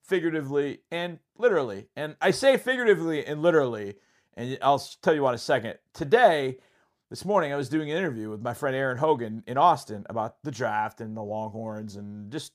figuratively and literally. And I say figuratively and literally, and I'll tell you what in a second. Today, this morning, I was doing an interview with my friend Aaron Hogan in Austin about the draft and the Longhorns and just